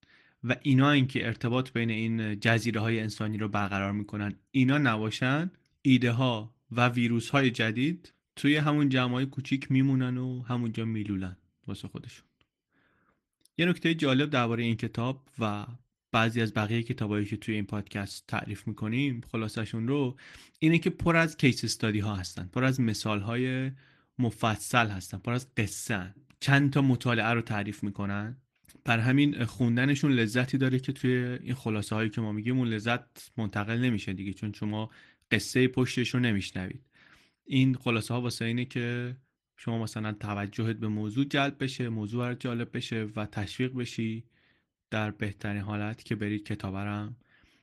و اینا این که ارتباط بین این جزیره های انسانی رو برقرار می‌کنن. اینا نباشن ایده ها و ویروس های جدید توی همون جمع های کوچیک میمونن و همونجا میلولن واسه خودشون یه نکته جالب درباره این کتاب و بعضی از بقیه کتابایی که توی این پادکست تعریف میکنیم خلاصشون رو اینه که پر از کیس استادی ها هستن پر از مثال های مفصل هستن پر از قصه چند تا مطالعه رو تعریف میکنن بر همین خوندنشون لذتی داره که توی این خلاصه هایی که ما میگیم اون لذت منتقل نمیشه دیگه چون شما قصه پشتش رو نمیشنوید این خلاصه ها واسه اینه که شما مثلا توجهت به موضوع جلب بشه موضوع برات جالب بشه و تشویق بشی در بهترین حالت که برید کتابرم